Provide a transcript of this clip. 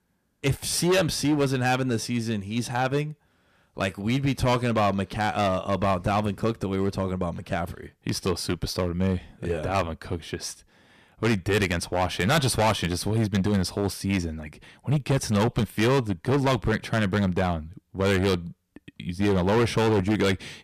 if cmc wasn't having the season he's having like we'd be talking about McA- uh, about dalvin cook the way we're talking about mccaffrey he's still a superstar to me yeah and dalvin cook's just what he did against washington not just washington just what he's been doing this whole season like when he gets in the open field good luck bring, trying to bring him down whether he'll He's either a lower shoulder, like